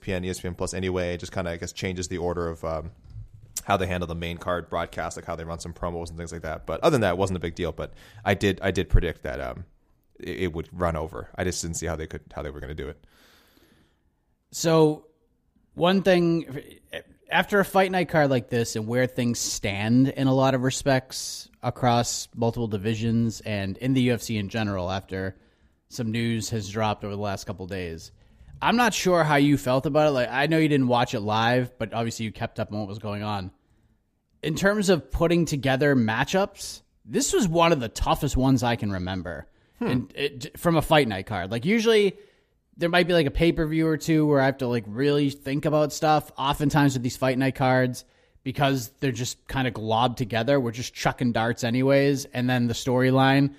ESPN Plus anyway. It Just kind of I guess changes the order of um, how they handle the main card broadcast, like how they run some promos and things like that. But other than that, it wasn't a big deal. But I did I did predict that um, it, it would run over. I just didn't see how they could how they were going to do it. So, one thing after a fight night card like this, and where things stand in a lot of respects across multiple divisions and in the UFC in general, after some news has dropped over the last couple of days, I'm not sure how you felt about it. Like I know you didn't watch it live, but obviously you kept up on what was going on. In terms of putting together matchups, this was one of the toughest ones I can remember hmm. and it, from a fight night card, like usually. There might be like a pay per view or two where I have to like really think about stuff. Oftentimes with these fight night cards, because they're just kind of globbed together, we're just chucking darts anyways. And then the storyline